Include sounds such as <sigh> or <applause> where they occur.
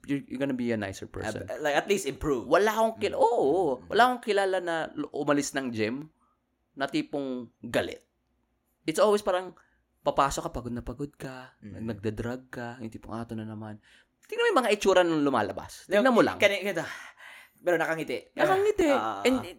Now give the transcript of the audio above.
you're, you're gonna be a nicer person. At, like, at least improve. Wala akong kilala, Oh, Wala oh. <laughs> akong kilala <laughs> na umalis ng gym na tipong galit. It's always parang papasok ka, pagod na pagod ka, <laughs> nagdadrag ka, yung tipong ato ah, na <laughs> naman. Tingnan mo yung mga itsura nung lumalabas. No, Tingnan mo lang. Kaya, pero nakangiti. <laughs> nakangiti. Uh,